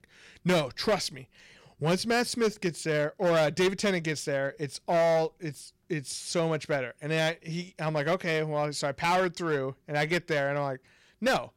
no, trust me. Once Matt Smith gets there, or uh, David Tennant gets there, it's all it's it's so much better. And then I he, I'm like, okay, well, so I powered through, and I get there, and I'm like, no,